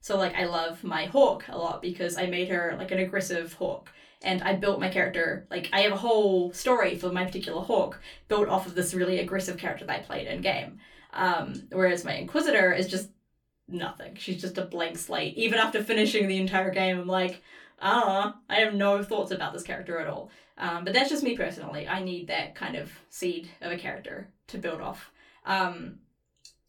So, like, I love my hawk a lot because I made her like an aggressive hawk, and I built my character like I have a whole story for my particular hawk built off of this really aggressive character that I played in game. Um, whereas my Inquisitor is just nothing. She's just a blank slate. Even after finishing the entire game, I'm like, ah, I have no thoughts about this character at all. Um, but that's just me personally. I need that kind of seed of a character to build off. Um